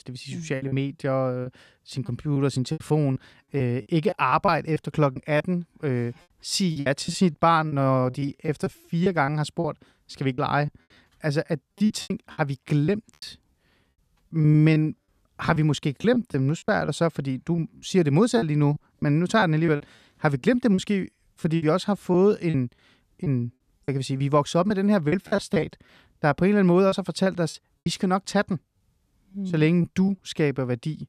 det vil sige sociale medier, øh, sin computer, sin telefon, øh, ikke arbejde efter klokken 18, øh, sige ja til sit barn, når de efter fire gange har spurgt, skal vi ikke lege? Altså at de ting har vi glemt, men har vi måske glemt dem? Nu spørger jeg dig så, fordi du siger det modsatte lige nu, men nu tager jeg den alligevel. Har vi glemt det måske, fordi vi også har fået en... en hvad kan vi sige? Vi voksede op med den her velfærdsstat, der på en eller anden måde også har fortalt os, at vi skal nok tage den, mm. så længe du skaber værdi.